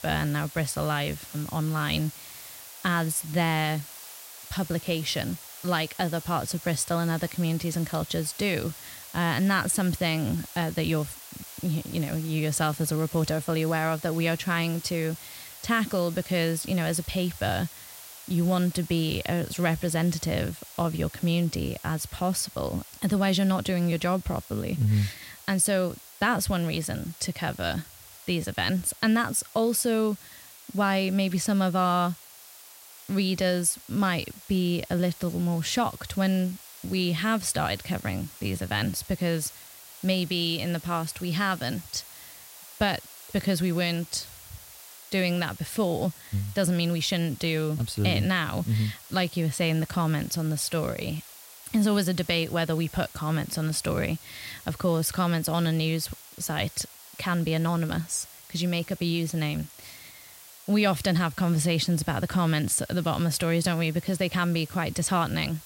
and now Bristol Live from online as their publication, like other parts of Bristol and other communities and cultures do, uh, and that's something uh, that you're, you' know you yourself as a reporter are fully aware of that we are trying to tackle because you know as a paper, you want to be as representative of your community as possible, otherwise you 're not doing your job properly, mm-hmm. and so that's one reason to cover. These events. And that's also why maybe some of our readers might be a little more shocked when we have started covering these events because maybe in the past we haven't. But because we weren't doing that before, Mm -hmm. doesn't mean we shouldn't do it now. Mm -hmm. Like you were saying, the comments on the story. There's always a debate whether we put comments on the story. Of course, comments on a news site. Can be anonymous because you make up a username. We often have conversations about the comments at the bottom of stories, don't we? Because they can be quite disheartening.